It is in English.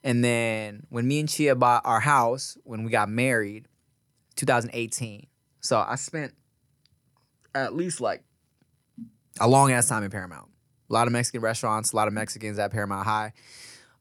and then when me and chia bought our house when we got married 2018 so i spent at least like a long ass time in paramount a lot of Mexican restaurants, a lot of Mexicans at Paramount High.